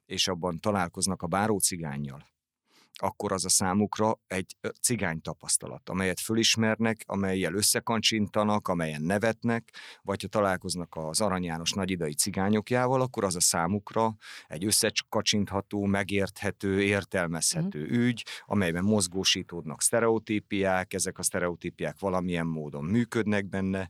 és abban találkoznak a báró cigányjal, akkor az a számukra egy cigány tapasztalat, amelyet fölismernek, amelyel összekancsintanak, amelyen nevetnek, vagy ha találkoznak az Arany János nagyidai cigányokjával, akkor az a számukra egy összekacsintható, megérthető, értelmezhető mm-hmm. ügy, amelyben mozgósítódnak stereotípiák, ezek a stereotípiák valamilyen módon működnek benne,